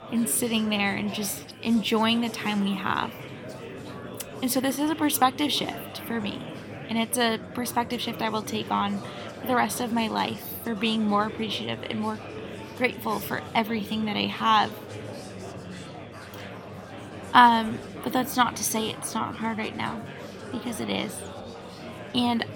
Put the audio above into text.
and sitting there and just enjoying the time we have. And so this is a perspective shift for me. And it's a perspective shift I will take on for the rest of my life for being more appreciative and more grateful for everything that I have. Um, but that's not to say it's not hard right now because it is. And